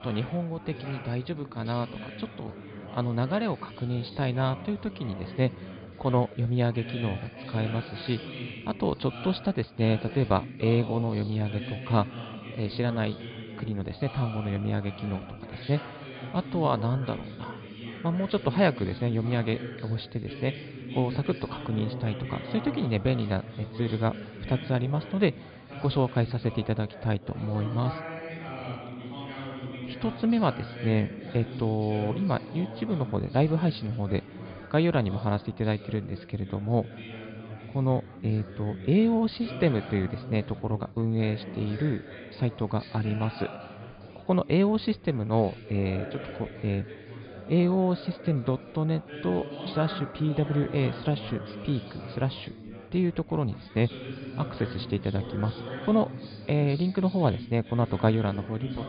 と日本語的に大丈夫かなとかちょっとあの流れを確認したいなという時にですねこの読み上げ機能が使えますしあとちょっとしたですね例えば英語の読み上げとかえ知らない国のですね単語の読み上げ機能とかですねあとは何だろうなもうちょっと早くですね、読み上げをしてですね、こう、サクッと確認したいとか、そういう時にね、便利なツールが2つありますので、ご紹介させていただきたいと思います。1つ目はですね、えっと、今、YouTube の方で、ライブ配信の方で、概要欄にも貼らせていただいているんですけれども、この、えっと、AO システムというですね、ところが運営しているサイトがあります。ここの AO システムの、えちょっと、こう、えー aosystem.net スラッシュ PWA スラッシュ Speak スラッシュっていうところにですね、アクセスしていただきます。この、えー、リンクの方はですね、この後概要欄の方にポ